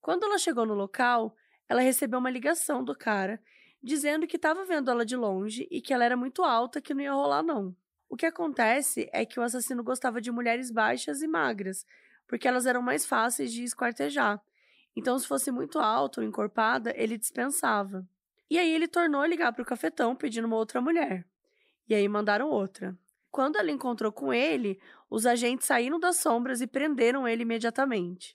Quando ela chegou no local, ela recebeu uma ligação do cara dizendo que estava vendo ela de longe e que ela era muito alta, que não ia rolar, não. O que acontece é que o assassino gostava de mulheres baixas e magras, porque elas eram mais fáceis de esquartejar. Então, se fosse muito alta ou encorpada, ele dispensava. E aí ele tornou a ligar para o cafetão pedindo uma outra mulher. E aí mandaram outra. Quando ela encontrou com ele, os agentes saíram das sombras e prenderam ele imediatamente.